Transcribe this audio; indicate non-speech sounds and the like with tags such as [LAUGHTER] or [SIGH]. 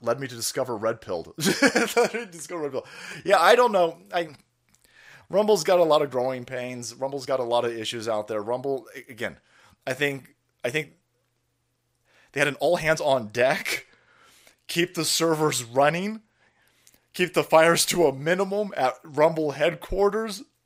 Led me to discover Red Pill. [LAUGHS] yeah, I don't know. I Rumble's got a lot of growing pains. Rumble's got a lot of issues out there. Rumble, again, I think, I think they had an all hands on deck. Keep the servers running. Keep the fires to a minimum at Rumble headquarters